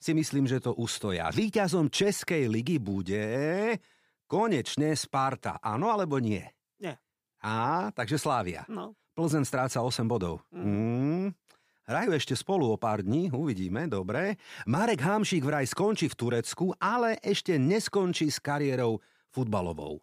si myslím, že to ustoja. Výťazom Českej ligy bude konečne Sparta. Áno alebo nie? Nie. Á, takže Slávia. No. Plzen stráca 8 bodov. No. Hmm. Hrajú ešte spolu o pár dní, uvidíme, dobre. Marek Hamšík vraj skončí v Turecku, ale ešte neskončí s kariérou futbalovou.